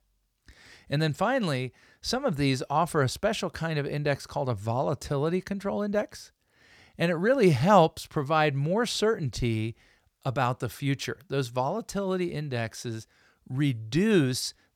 And then finally, some of these offer a special kind of index called a volatility control index. And it really helps provide more certainty about the future. Those volatility indexes reduce